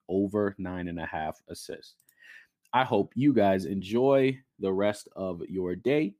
over nine and a half assists. I hope you guys enjoy the rest of your day.